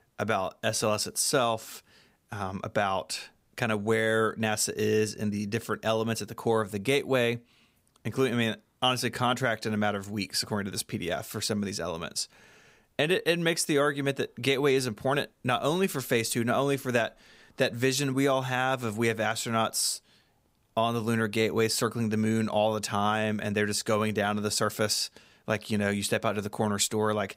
about sls itself um, about Kind of where NASA is in the different elements at the core of the Gateway, including I mean honestly, contract in a matter of weeks according to this PDF for some of these elements, and it, it makes the argument that Gateway is important not only for Phase Two, not only for that that vision we all have of we have astronauts on the lunar Gateway circling the Moon all the time, and they're just going down to the surface like you know you step out to the corner store